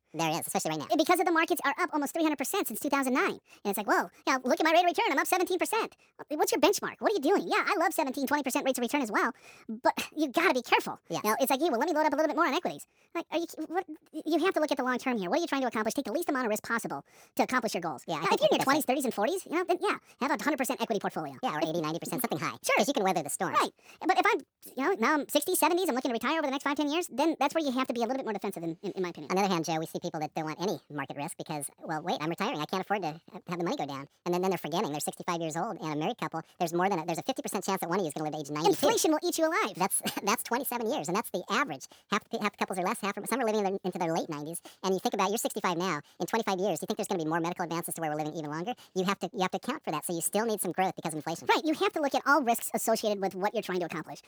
there it is, especially right now because of the markets are up almost 300% since 2009 and it's like whoa you know, look at my rate of return i'm up 17% what's your benchmark what are you doing yeah i love 17 20% rates of return as well but you gotta be careful yeah you know, it's like hey well let me load up a little bit more on equities like are you what you have to look at the long term here what are you trying to accomplish take the least amount of risk possible to Accomplish your goals, yeah. Think, now, if you're in your 20s, 30s, and 40s, you know, then yeah, have a hundred percent equity portfolio, yeah, or if, 80 90, something high, sure, because you can weather the storm, right? But if I'm, you know, now I'm 60s, 70s, I'm looking to retire over the next five 10 years, then that's where you have to be a little bit more defensive, in, in, in my opinion. On the other hand, Joe, we see people that don't want any market risk because, well, wait, I'm retiring, I can't afford to have the money go down. And then, then, they're forgetting. They're sixty-five years old, and a married couple. There's more than a. There's a fifty percent chance that one of you is going to live to age ninety-two. Inflation will eat you alive. That's that's twenty-seven years, and that's the average. Half the, half the couples are less. Half are, some are living in their, into their late 90s. And you think about you're 65 now. In 25 years, do you think there's going to be more medical advances to where we're living even longer? You have to you have to account for that. So you still need some growth because of inflation. Right. You have to look at all risks associated with what you're trying to accomplish.